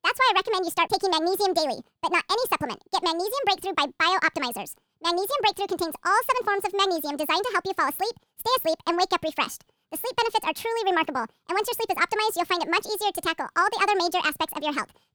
That's why I recommend you start taking magnesium daily, but not any supplement. Get magnesium breakthrough by biooptimizers. Magnesium Breakthrough contains all seven forms of magnesium designed to help you fall asleep, stay asleep, and wake up refreshed. The sleep benefits are truly remarkable and once your sleep is optimized you'll find it much easier to tackle all the other major aspects of your health